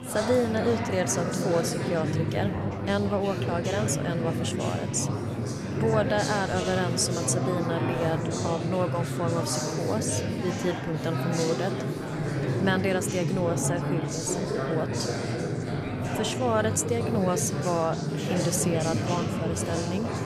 Sabina utreds av två psykiatriker. En var åklagarens och en var försvarets. Båda är överens om att Sabina led av någon form av psykos vid tidpunkten för mordet. Men deras diagnoser skiljer sig åt. Försvarets diagnos var inducerad vanföreställning